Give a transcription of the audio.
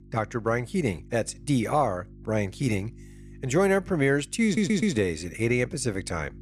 Dr. Brian Keating. That's D R Brian Keating. And join our premieres Tuesdays at 8 a.m. Pacific time.